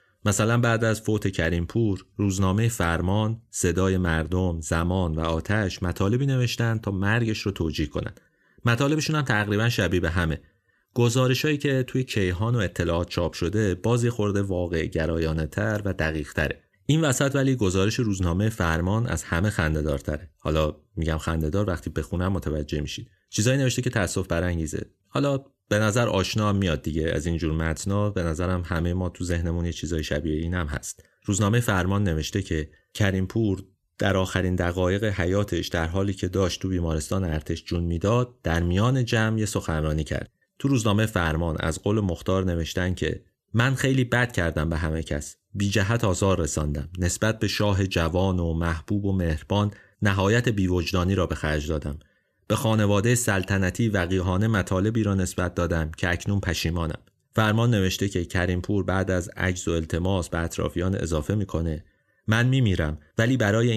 مثلا بعد از فوت کریمپور روزنامه فرمان، صدای مردم، زمان و آتش مطالبی نوشتن تا مرگش رو توجیه کنن. مطالبشون هم تقریبا شبیه به همه. گزارش هایی که توی کیهان و اطلاعات چاپ شده بازی خورده واقع و دقیقتره. این وسط ولی گزارش روزنامه فرمان از همه خندهدارتره حالا میگم خندهدار وقتی بخونم متوجه میشید چیزایی نوشته که تاسف برانگیزه حالا به نظر آشنا میاد دیگه از این جور متنا به نظرم همه ما تو ذهنمون یه چیزای شبیه این هم هست روزنامه فرمان نوشته که کریمپور در آخرین دقایق حیاتش در حالی که داشت تو بیمارستان ارتش جون میداد در میان جمع یه سخنرانی کرد تو روزنامه فرمان از قول مختار نوشتن که من خیلی بد کردم به همه کس بی جهت آزار رساندم نسبت به شاه جوان و محبوب و مهربان نهایت بیوجدانی را به خرج دادم به خانواده سلطنتی و مطالبی را نسبت دادم که اکنون پشیمانم فرمان نوشته که کریمپور بعد از عجز و التماس به اطرافیان اضافه میکنه من میمیرم ولی برای